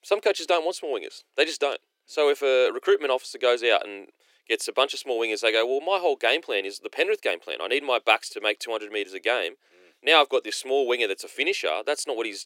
Some coaches don't want small wingers, they just don't. Mm. So if a recruitment officer goes out and gets a bunch of small wingers, they go, Well, my whole game plan is the Penrith game plan. I need my backs to make 200 metres a game. Mm. Now I've got this small winger that's a finisher. That's not what his,